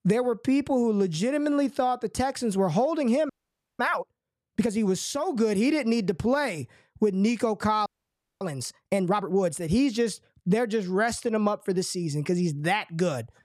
There were people who legitimately thought the Texans were holding him out because he was so good. He didn't need to play with Nico Collins and Robert Woods. That he's just they're just resting him up for the season because he's that good